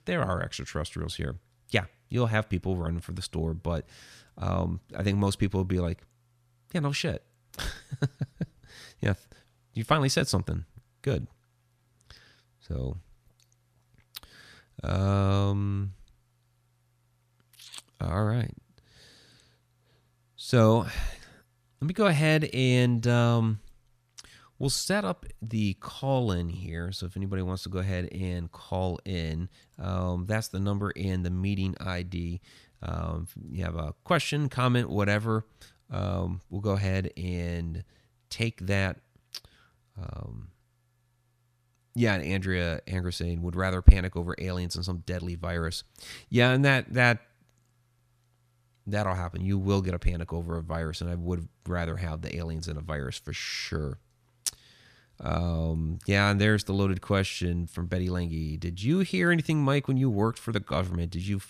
there are extraterrestrials here. Yeah, you'll have people running for the store, but um, I think most people would be like, Yeah, no shit. yeah. You finally said something. Good. So um all right. So, let me go ahead and um we'll set up the call in here so if anybody wants to go ahead and call in, um that's the number and the meeting ID. Um if you have a question, comment, whatever, um we'll go ahead and take that um yeah and andrea anger saying would rather panic over aliens and some deadly virus yeah and that that that'll happen you will get a panic over a virus and i would rather have the aliens than a virus for sure um yeah and there's the loaded question from betty Lange. did you hear anything mike when you worked for the government did you